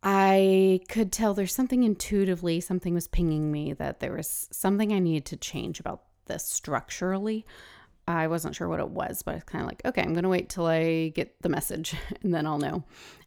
I could tell there's something intuitively something was pinging me that there was something I needed to change about this structurally. I wasn't sure what it was, but it's kind of like okay, I'm gonna wait till I get the message and then I'll know.